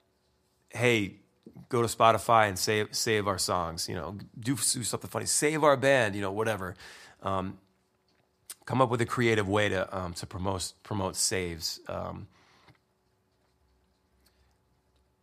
hey, go to Spotify and save save our songs, you know. Do, do something funny, save our band, you know, whatever. Um, come up with a creative way to um, to promote promote saves. Um,